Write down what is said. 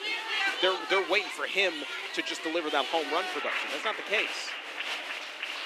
They're, they're waiting for him to just deliver that home run production. That's not the case.